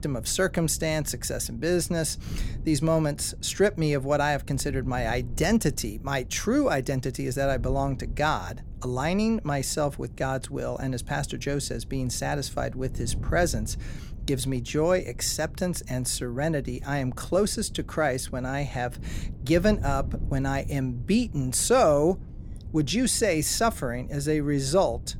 of circumstance, success in business. These moments strip me of what I have considered my identity. My true identity is that I belong to God. Aligning myself with God's will, and as Pastor Joe says, being satisfied with his presence gives me joy, acceptance, and serenity. I am closest to Christ when I have given up, when I am beaten. So, would you say suffering is a result